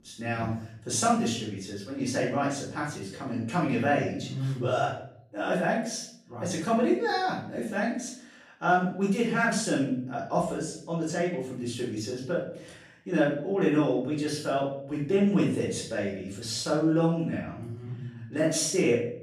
now yes. for some distributors when you say rights of passage coming coming of age mm. uh, no thanks right. it's a comedy yeah, no thanks um, we did have some uh, offers on the table from distributors but you know all in all we just felt we've been with this baby for so long now mm-hmm. let's see it